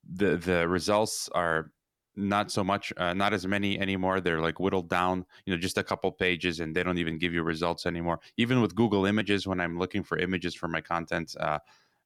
the the results are. Not so much, uh, not as many anymore. They're like whittled down, you know, just a couple pages and they don't even give you results anymore. Even with Google Images, when I'm looking for images for my content, uh,